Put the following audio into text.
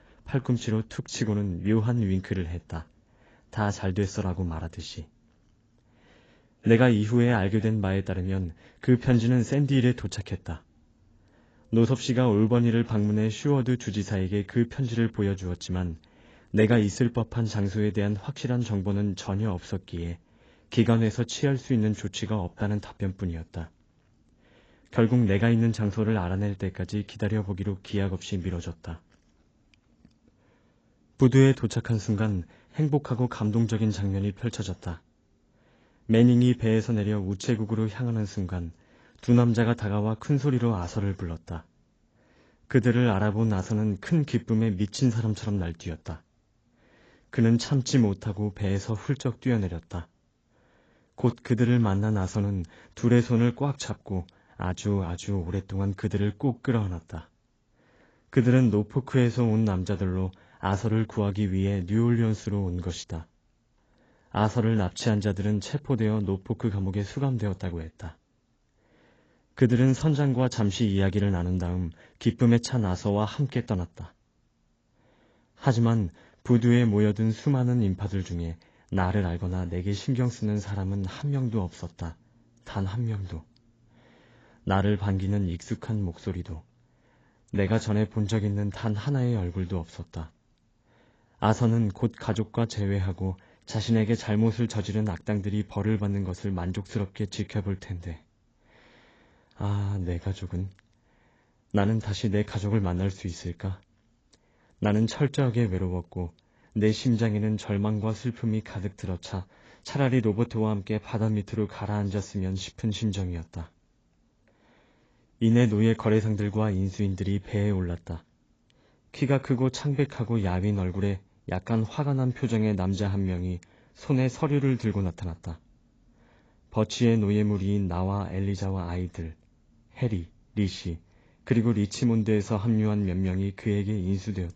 팔꿈치로 툭 치고는 묘한 윙크를 했다. 다잘 됐어 라고 말하듯이. 내가 이후에 알게 된 바에 따르면 그 편지는 샌디일에 도착했다. 노섭씨가 올버니를 방문해 슈워드 주지사에게 그 편지를 보여주었지만 내가 있을 법한 장소에 대한 확실한 정보는 전혀 없었기에 기관에서 취할 수 있는 조치가 없다는 답변 뿐이었다. 결국 내가 있는 장소를 알아낼 때까지 기다려 보기로 기약 없이 미뤄졌다. 부두에 도착한 순간 행복하고 감동적인 장면이 펼쳐졌다. 매닝이 배에서 내려 우체국으로 향하는 순간 두 남자가 다가와 큰 소리로 아서를 불렀다. 그들을 알아본 아서는 큰 기쁨에 미친 사람처럼 날뛰었다. 그는 참지 못하고 배에서 훌쩍 뛰어내렸다. 곧 그들을 만난 아서는 둘의 손을 꽉 잡고 아주 아주 오랫동안 그들을 꼭 끌어안았다. 그들은 노포크에서 온 남자들로 아서를 구하기 위해 뉴올리언스로 온 것이다. 아서를 납치한 자들은 체포되어 노포크 감옥에 수감되었다고 했다. 그들은 선장과 잠시 이야기를 나눈 다음 기쁨에 차 아서와 함께 떠났다. 하지만 부두에 모여든 수많은 인파들 중에 나를 알거나 내게 신경 쓰는 사람은 한 명도 없었다. 단한 명도 나를 반기는 익숙한 목소리도, 내가 전에 본적 있는 단 하나의 얼굴도 없었다. 아서는 곧 가족과 제외하고 자신에게 잘못을 저지른 악당들이 벌을 받는 것을 만족스럽게 지켜볼 텐데. 아, 내 가족은? 나는 다시 내 가족을 만날 수 있을까? 나는 철저하게 외로웠고, 내 심장에는 절망과 슬픔이 가득 들어차 차라리 로봇트와 함께 바다 밑으로 가라앉았으면 싶은 심정이었다. 이내 노예 거래상들과 인수인들이 배에 올랐다. 키가 크고 창백하고 야윈 얼굴에. 약간 화가 난 표정의 남자 한 명이 손에 서류를 들고 나타났다. 버치의 노예물이인 나와 엘리자와 아이들, 해리, 리시, 그리고 리치몬드에서 합류한 몇 명이 그에게